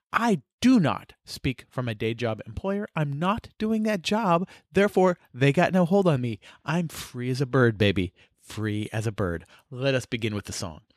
I do not speak from a day job employer. I'm not doing that job. Therefore, they got no hold on me. I'm free as a bird, baby. Free as a bird. Let us begin with the song.